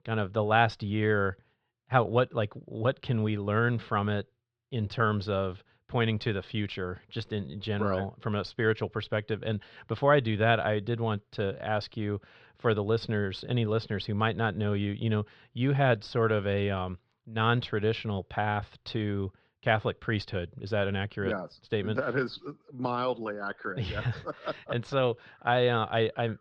kind of the last year, how what like what can we learn from it in terms of pointing to the future just in general right. from a spiritual perspective and before i do that i did want to ask you for the listeners any listeners who might not know you you know you had sort of a um, non-traditional path to catholic priesthood is that an accurate yes, statement that is mildly accurate yes. and so i uh, i